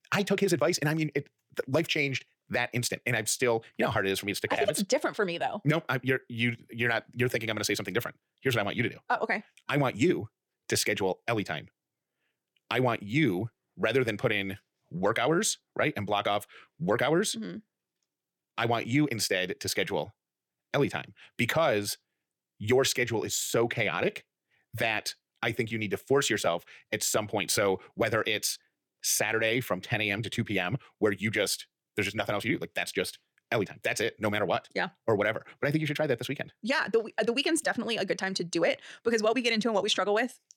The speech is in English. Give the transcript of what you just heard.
I took his advice, and I mean it. Th- life changed that instant, and I've still—you know how hard it is for me to stick to I think habits. It's different for me, though. No, nope, you're you, you're not. You're thinking I'm going to say something different. Here's what I want you to do. Oh, okay. I want you to schedule Ellie time. I want you, rather than put in work hours, right, and block off work hours. Mm-hmm. I want you instead to schedule Ellie time because your schedule is so chaotic that I think you need to force yourself at some point. So, whether it's Saturday from 10 a.m. to 2 p.m., where you just, there's just nothing else you do, like that's just Ellie time. That's it, no matter what. Yeah. Or whatever, but I think you should try that this weekend. Yeah, the the weekend's definitely a good time to do it because what we get into and what we struggle with